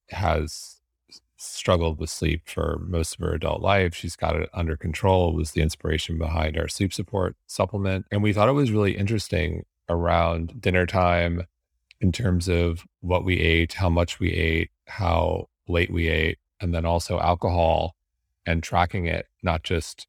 has Struggled with sleep for most of her adult life. She's got it under control, was the inspiration behind our sleep support supplement. And we thought it was really interesting around dinner time in terms of what we ate, how much we ate, how late we ate, and then also alcohol and tracking it, not just